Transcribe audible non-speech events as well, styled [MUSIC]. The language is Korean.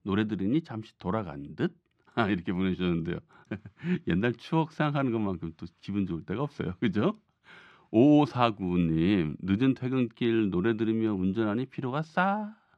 노래 들으니 잠시 돌아간 듯 아, 이렇게 보내주셨는데요. [LAUGHS] 옛날 추억 생각하는 것만큼 또 기분 좋을 때가 없어요. 그죠? 렇 오사구님 늦은 퇴근길 노래 들으며 운전하니 피로가 싹.